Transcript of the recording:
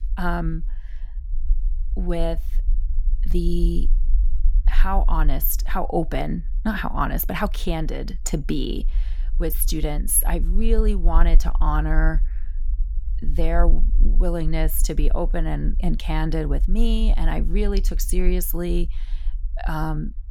um, with the how honest how open not how honest but how candid to be with students i really wanted to honor their willingness to be open and and candid with me and i really took seriously um,